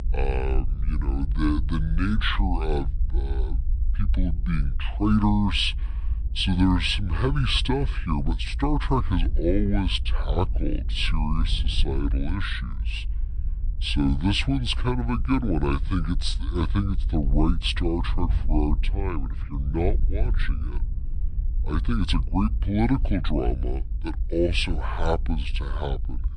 um, you know the the nature of uh, people being traitors. So there's some heavy stuff here. But Star Trek has always tackled serious societal issues. So this one's kind of a good one. I think it's I think it's the right Star Trek for our time. And if you're not watching it, I think it's a great political drama that also happens to happen